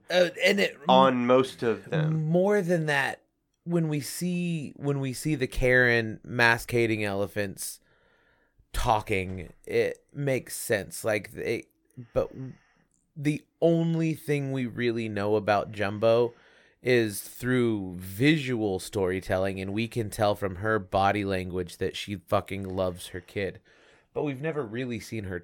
uh, and it, on most of them. More than that when we see when we see the karen mascating elephants talking it makes sense like they, but the only thing we really know about jumbo is through visual storytelling and we can tell from her body language that she fucking loves her kid but we've never really seen her